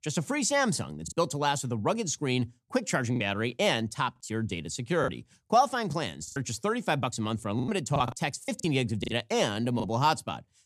just a free Samsung that's built to last with a rugged screen, quick charging battery, and top-tier data security. Qualifying plans start at just $35 a month for unlimited talk, text 15 gigs of data, and a mobile hotspot.